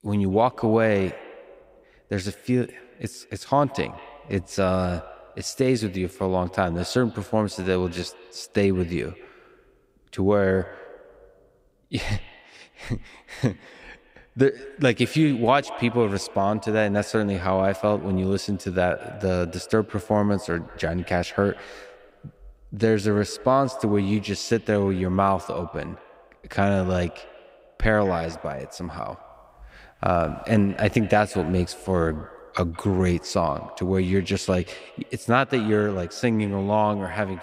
when you walk away, there's a few, its its haunting. It's—it uh, stays with you for a long time. There's certain performances that will just stay with you, to where. Yeah, The, like if you watch people respond to that, and that's certainly how I felt when you listen to that the disturbed performance or Johnny Cash hurt. There's a response to where you just sit there with your mouth open, kind of like paralyzed by it somehow. Um, and I think that's what makes for a great song, to where you're just like, it's not that you're like singing along or